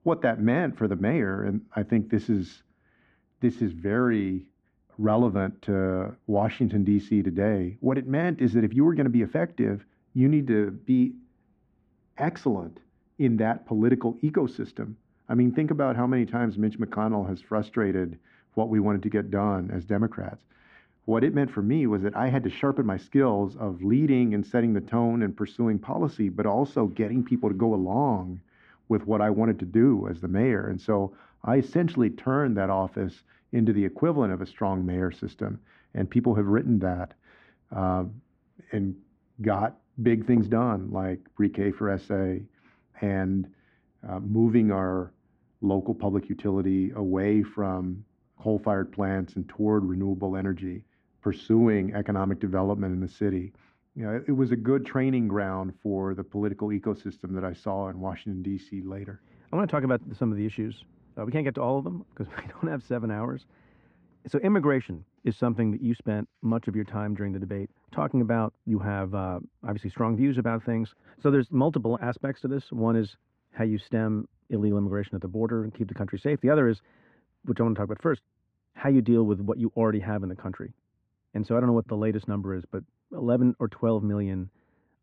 what that meant for the mayor, and I think this is, this is very relevant to Washington, D.C. today what it meant is that if you were going to be effective, you need to be excellent in that political ecosystem i mean, think about how many times mitch mcconnell has frustrated what we wanted to get done as democrats. what it meant for me was that i had to sharpen my skills of leading and setting the tone and pursuing policy, but also getting people to go along with what i wanted to do as the mayor. and so i essentially turned that office into the equivalent of a strong mayor system. and people have written that uh, and got big things done, like pre-k for sa and uh, moving our Local public utility away from coal fired plants and toward renewable energy, pursuing economic development in the city. You know, it, it was a good training ground for the political ecosystem that I saw in Washington, D.C. later. I want to talk about some of the issues. Uh, we can't get to all of them because we don't have seven hours. So, immigration is something that you spent much of your time during the debate talking about. You have uh, obviously strong views about things. So, there's multiple aspects to this. One is how you stem illegal immigration at the border and keep the country safe, the other is, which I want to talk about first, how you deal with what you already have in the country. And so I don't know what the latest number is, but 11 or 12 million